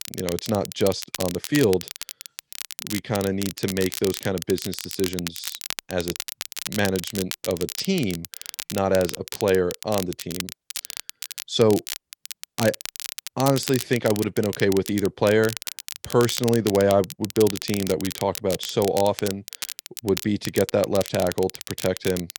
you know it's not just on the field. We kind of need to make those kind of business decisions as a management of a team, not as a player on the team. So, I honestly think I would have been okay with either player. Personally, the way I would build a team that we talk about so often would be to get that left tackle to protect him.